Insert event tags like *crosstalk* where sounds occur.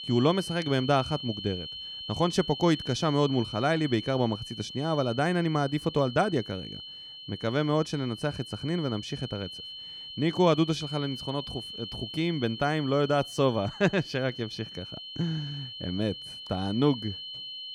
כי הוא לא משחק בעמדה אחת מוגדרת. נכון שפוקו התקשה מאוד מול חלילי, בעיקר במחצית השנייה, אבל עדיין אני מעדיף אותו על דדיה כרגע. מקווה מאוד שננצח את סכנין ונמשיך את הרצף. ניקו הדודה שלך לניצחונות דחוקים, תחוק, בינתיים לא יודעת שובע, *laughs* שרק ימשיך ככה. *laughs* אמת, תענוג.